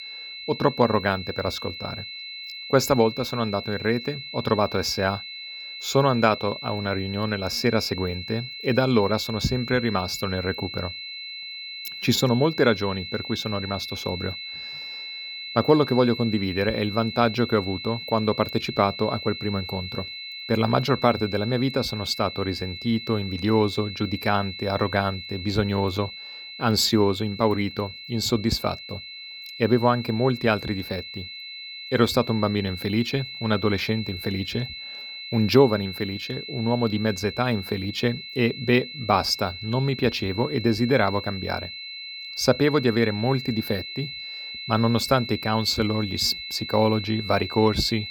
o troppo arrogante per ascoltare. Questa volta sono andato in rete, ho trovato SA, sono andato a una riunione la sera seguente e da allora sono sempre rimasto nel recupero. Ci sono molte ragioni per cui sono rimasto sobrio. Ma quello che voglio condividere è il vantaggio che ho avuto quando ho partecipato a quel primo incontro. Per la maggior parte della mia vita sono stato risentito, invidioso, giudicante, arrogante, bisognoso, ansioso, impaurito, insoddisfatto. E avevo anche molti altri difetti. Ero stato un bambino infelice, un adolescente infelice, un giovane infelice, un uomo di mezza età infelice, e beh, basta, non mi piacevo e desideravo cambiare. Sapevo di avere molti difetti. Ma nonostante i counselor, gli psicologi, vari corsi,